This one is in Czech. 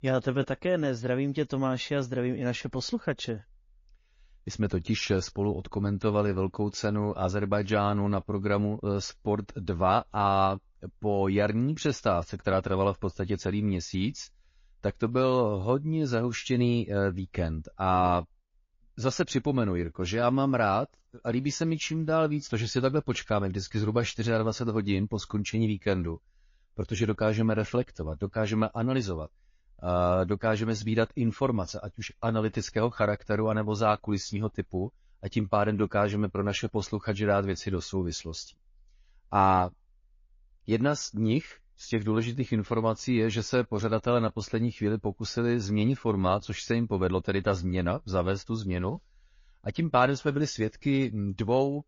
já tebe také nezdravím tě, Tomáši, a zdravím i naše posluchače. My jsme totiž spolu odkomentovali velkou cenu Azerbajdžánu na programu Sport 2 a po jarní přestávce, která trvala v podstatě celý měsíc, tak to byl hodně zahuštěný víkend a Zase připomenu, Jirko, že já mám rád a líbí se mi čím dál víc to, že si takhle počkáme vždycky zhruba 24 hodin po skončení víkendu, protože dokážeme reflektovat, dokážeme analyzovat, dokážeme sbírat informace, ať už analytického charakteru anebo zákulisního typu, a tím pádem dokážeme pro naše posluchače dát věci do souvislostí. A jedna z nich. Z těch důležitých informací je, že se pořadatelé na poslední chvíli pokusili změnit formát, což se jim povedlo, tedy ta změna, zavést tu změnu. A tím pádem jsme byli svědky dvou